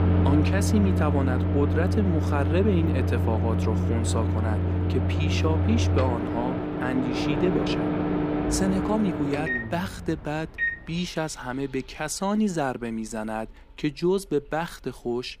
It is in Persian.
آن کسی می تواند قدرت مخرب این اتفاقات را خونسا کند که پیشاپیش پیش به آنها اندیشیده باشد. سنکا می گوید بخت بد بیش از همه به کسانی ضربه می زند که جز به بخت خوش